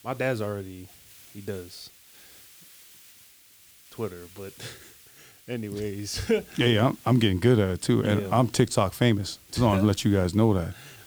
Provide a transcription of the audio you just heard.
my dad's already, he does Twitter. But, anyways. Yeah, yeah I'm, I'm getting good at it, too. And yeah. I'm TikTok famous. So, yeah. I'm going to let you guys know that.